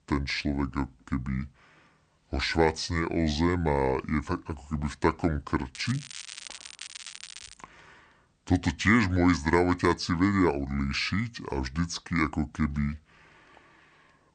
ten človek keby O švácne o zem a je ako keby v takom krči. Toto tiež moji zdravotníci vedia odlíšiť a vždycky ako keby...